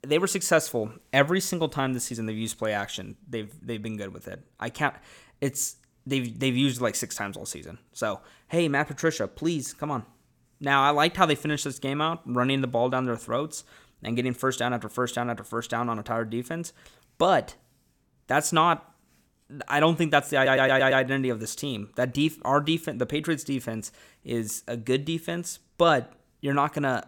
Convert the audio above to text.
they were successful. Every single time this season they've used play action. They've they've been good with it. I can't it's they've they've used it like six times all season. So, hey, Matt Patricia, please come on. Now, I liked how they finished this game out, running the ball down their throats and getting first down after first down after first down on a tired defense. But that's not. I don't think that's the identity of this team. That def, our defense, the Patriots' defense is a good defense, but you're not gonna